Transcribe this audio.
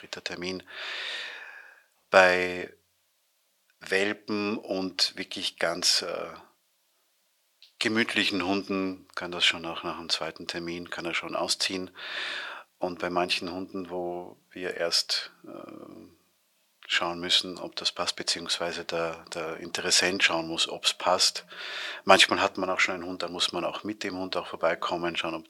Termin. Bei Welpen und wirklich ganz äh, gemütlichen Hunden kann das schon auch nach einem zweiten Termin kann er schon ausziehen. Und bei manchen Hunden, wo wir erst äh, schauen müssen, ob das passt, beziehungsweise der, der Interessent schauen muss, ob es passt. Manchmal hat man auch schon einen Hund, da muss man auch mit dem Hund auch vorbeikommen, schauen, ob